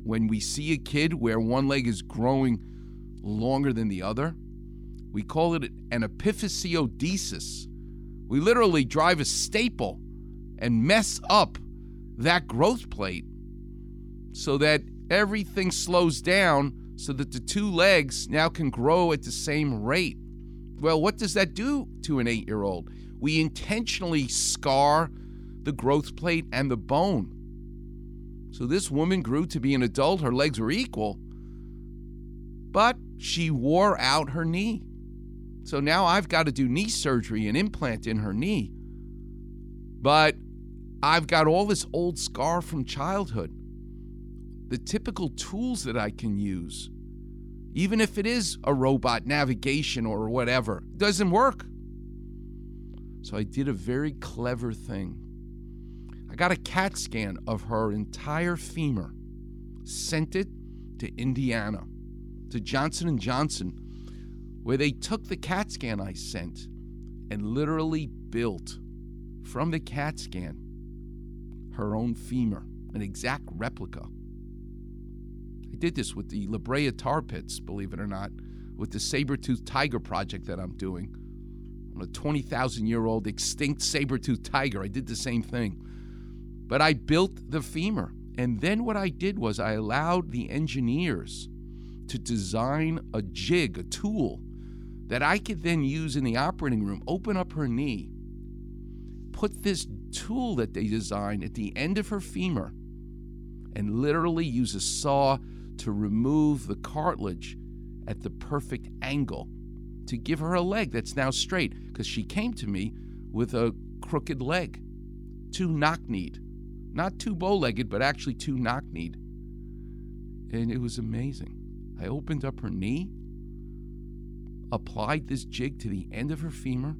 when we see a kid where one leg is growing longer than the other? We call it an epiphysiodesis. We literally drive a staple and mess up that growth plate so that everything slows down so that the two legs now can grow at the same rate. Well, what does that do to an eight year old? We intentionally scar the growth plate and the bone. So, this woman grew to be an adult. Her legs were equal, but she wore out her knee. So, now I've got to do knee surgery and implant in her knee. But I've got all this old scar from childhood. The typical tools that I can use even if it is a robot navigation or whatever it doesn't work so i did a very clever thing i got a cat scan of her entire femur sent it to indiana to johnson and johnson where they took the cat scan i sent and literally built from the cat scan her own femur an exact replica I did this with the La Brea tar pits, believe it or not, with the saber-toothed tiger project that I'm doing. I'm a 20,000-year-old extinct saber-toothed tiger. I did the same thing. But I built the femur. And then what I did was I allowed the engineers to design a jig, a tool, that I could then use in the operating room, open up her knee, put this tool that they designed at the end of her femur, and literally use a saw. To remove the cartilage at the perfect angle to give her a leg that's now straight, because she came to me with a crooked leg, too knock kneed, not too bow legged, but actually too knock kneed. And it was amazing. I opened up her knee, applied this jig to the end of her femur,